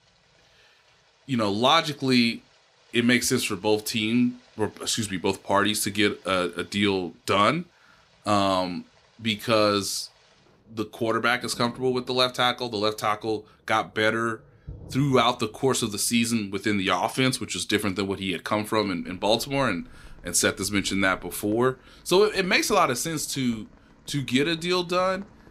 You know, logically, it makes sense for both team or excuse me, both parties to get a, a deal done Um because the quarterback is comfortable with the left tackle. The left tackle got better throughout the course of the season within the offense, which was different than what he had come from in, in Baltimore. and And Seth has mentioned that before, so it, it makes a lot of sense to to get a deal done.